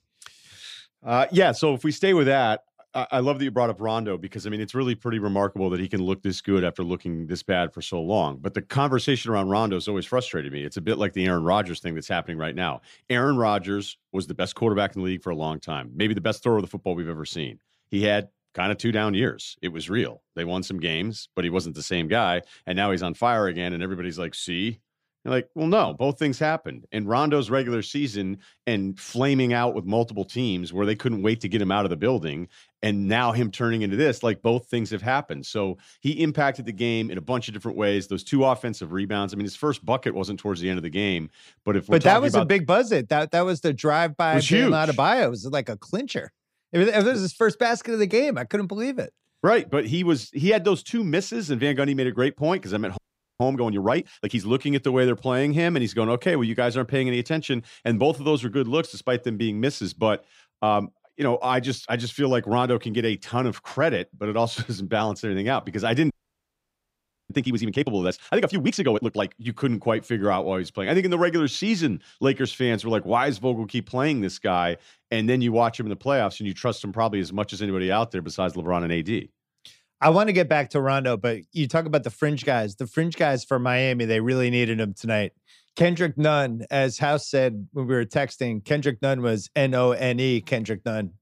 Uh yeah, so if we stay with that I love that you brought up Rondo because I mean it's really pretty remarkable that he can look this good after looking this bad for so long. But the conversation around Rondo has always frustrated me. It's a bit like the Aaron Rodgers thing that's happening right now. Aaron Rodgers was the best quarterback in the league for a long time, maybe the best thrower of the football we've ever seen. He had kind of two down years. It was real. They won some games, but he wasn't the same guy. And now he's on fire again, and everybody's like, "See." Like, well, no, both things happened. And Rondo's regular season and flaming out with multiple teams where they couldn't wait to get him out of the building, and now him turning into this, like both things have happened. So he impacted the game in a bunch of different ways. Those two offensive rebounds. I mean, his first bucket wasn't towards the end of the game, but if we're But that talking was about- a big buzz it. That that was the drive by of It was a lot of bios, like a clincher. If it was his first basket of the game, I couldn't believe it. Right. But he was, he had those two misses. And Van Gundy made a great point because I'm at home going, You're right. Like he's looking at the way they're playing him and he's going, Okay, well, you guys aren't paying any attention. And both of those were good looks despite them being misses. But, um, you know i just i just feel like rondo can get a ton of credit but it also doesn't balance anything out because i didn't think he was even capable of this i think a few weeks ago it looked like you couldn't quite figure out why he's playing i think in the regular season lakers fans were like why is vogel keep playing this guy and then you watch him in the playoffs and you trust him probably as much as anybody out there besides lebron and ad i want to get back to rondo but you talk about the fringe guys the fringe guys for miami they really needed him tonight Kendrick Nunn, as House said when we were texting, Kendrick Nunn was N-O-N-E, Kendrick Nunn.